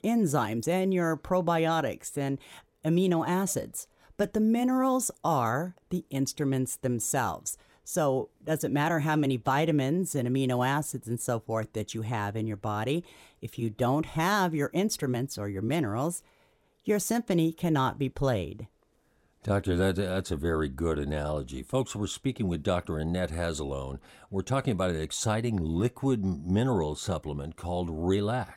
enzymes and your probiotics and amino acids, but the minerals are the instruments themselves so does not matter how many vitamins and amino acids and so forth that you have in your body if you don't have your instruments or your minerals your symphony cannot be played. dr that, that's a very good analogy folks we're speaking with dr annette Hazelone. we're talking about an exciting liquid mineral supplement called